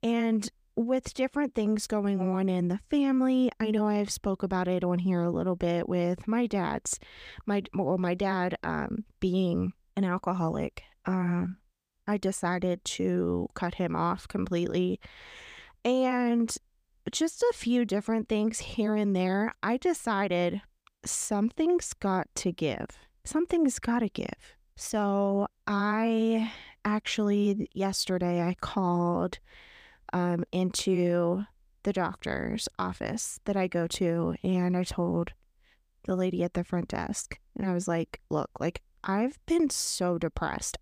and with different things going on in the family i know i've spoke about it on here a little bit with my dad's my well my dad um, being an alcoholic. Uh, I decided to cut him off completely, and just a few different things here and there. I decided something's got to give. Something's got to give. So I actually yesterday I called um, into the doctor's office that I go to, and I told the lady at the front desk, and I was like, "Look, like." I've been so depressed.